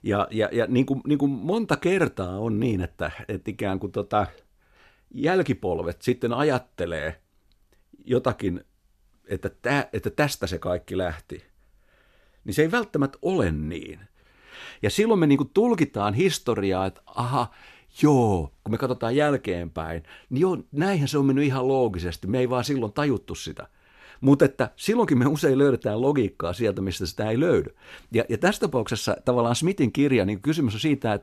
Ja, ja, ja niin, kuin, niin kuin monta kertaa on niin, että, että ikään kuin tota, jälkipolvet sitten ajattelee jotakin, että, tä, että tästä se kaikki lähti, niin se ei välttämättä ole niin. Ja silloin me niin kuin tulkitaan historiaa, että aha, joo, kun me katsotaan jälkeenpäin, niin joo, näinhän se on mennyt ihan loogisesti, me ei vaan silloin tajuttu sitä. Mutta että silloinkin me usein löydetään logiikkaa sieltä, mistä sitä ei löydy. Ja, ja tässä tapauksessa tavallaan Smithin kirja niin kysymys on siitä,